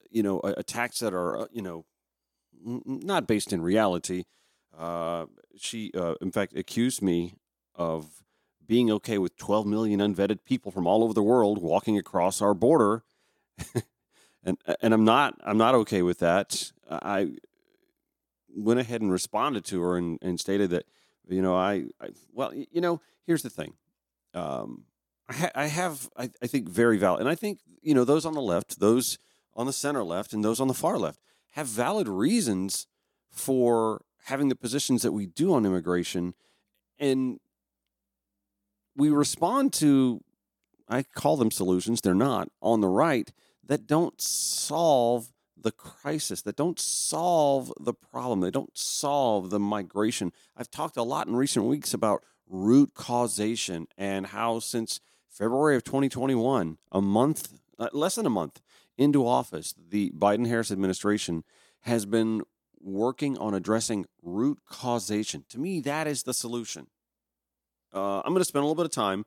you know, attacks that are, you know, not based in reality. Uh, she, uh, in fact, accused me of. Being okay with twelve million unvetted people from all over the world walking across our border, and and I'm not I'm not okay with that. I went ahead and responded to her and, and stated that you know I, I well you know here's the thing um, I have I I think very valid and I think you know those on the left those on the center left and those on the far left have valid reasons for having the positions that we do on immigration and. We respond to, I call them solutions, they're not, on the right, that don't solve the crisis, that don't solve the problem, they don't solve the migration. I've talked a lot in recent weeks about root causation and how since February of 2021, a month, less than a month into office, the Biden Harris administration has been working on addressing root causation. To me, that is the solution. Uh, I'm going to spend a little bit of time